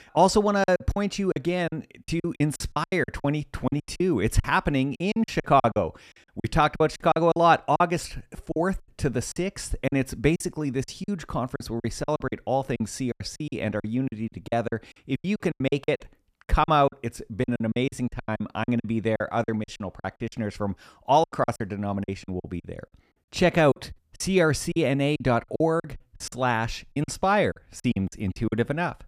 also want to point you again to Inspire 2022. It's happening in Chicago. We talked about Chicago a lot, August 4th to the 6th, and it's basically this huge conference where we celebrate all things CRC and our unity together. If you can make it, come out. It's been an amazing time. I'm gonna be there. Other missional practitioners from all across our denomination will be there. Check out CRCNA.org slash inspire. Seems intuitive enough.